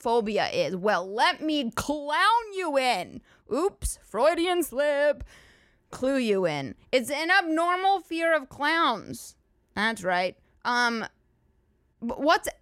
is well let me clown you in oops freudian slip clue you in it's an abnormal fear of clowns that's right. Um, what's